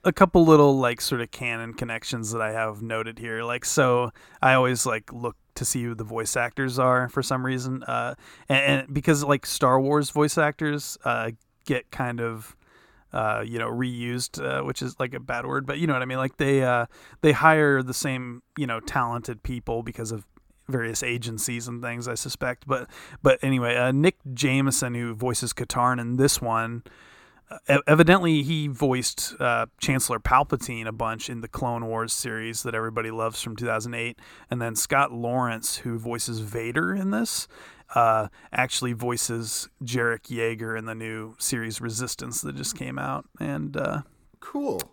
a couple little like sort of canon connections that i have noted here like so i always like look to see who the voice actors are for some reason uh and, and because like star wars voice actors uh get kind of uh you know reused uh, which is like a bad word but you know what i mean like they uh they hire the same you know talented people because of various agencies and things i suspect but but anyway uh nick jameson who voices Qatar in this one Evidently, he voiced uh, Chancellor Palpatine a bunch in the Clone Wars series that everybody loves from 2008, and then Scott Lawrence, who voices Vader in this, uh, actually voices Jarek Jaeger in the new series Resistance that just came out. And uh, cool.